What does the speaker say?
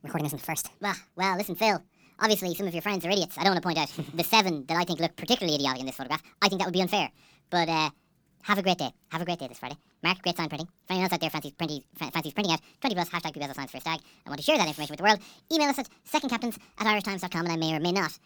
recording this in the first? Well, well, listen, Phil. Obviously, some of your friends are idiots. I don't want to point out the seven that I think look particularly idiotic in this photograph. I think that would be unfair. But uh, have a great day. Have a great day this Friday. Mark, great sign printing. If anyone else out there fancies, printies, fancies printing out twenty plus hashtag people Be as signs for a stag, I want to share that information with the world. Email us at secondcaptains at irishtimes.com and I may or may not